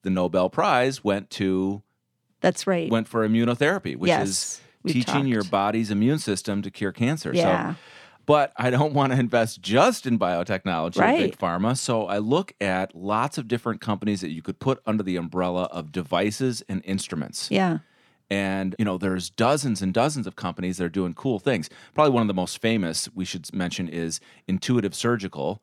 the Nobel Prize went to—that's right—went for immunotherapy, which yes, is teaching talked. your body's immune system to cure cancer. Yeah. So but I don't want to invest just in biotechnology or right. big pharma, so I look at lots of different companies that you could put under the umbrella of devices and instruments. Yeah, and you know there's dozens and dozens of companies that are doing cool things. Probably one of the most famous we should mention is Intuitive Surgical,